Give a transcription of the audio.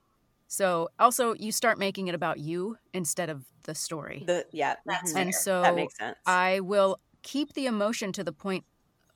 so, also, you start making it about you instead of the story. The, yeah, that's and familiar. so that makes sense. I will keep the emotion to the point